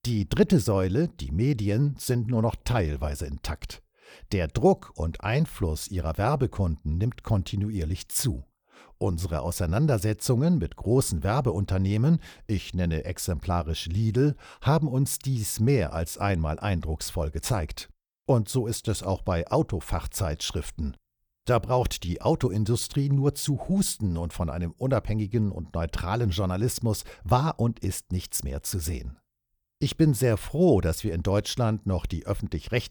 Die dritte Säule, die Medien, sind nur noch teilweise intakt. Der Druck und Einfluss ihrer Werbekunden nimmt kontinuierlich zu. Unsere Auseinandersetzungen mit großen Werbeunternehmen, ich nenne exemplarisch Lidl, haben uns dies mehr als einmal eindrucksvoll gezeigt. Und so ist es auch bei Autofachzeitschriften. Da braucht die Autoindustrie nur zu husten und von einem unabhängigen und neutralen Journalismus war und ist nichts mehr zu sehen. Ich bin sehr froh, dass wir in Deutschland noch die